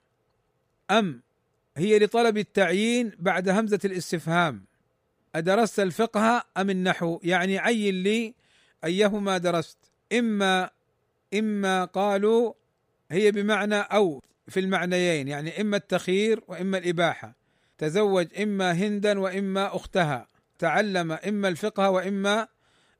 أم هي لطلب التعيين بعد همزة الاستفهام أدرست الفقه أم النحو يعني عين لي أيهما درست إما إما قالوا هي بمعنى أو في المعنيين يعني إما التخير وإما الإباحة تزوج إما هندا وإما أختها تعلم إما الفقه وإما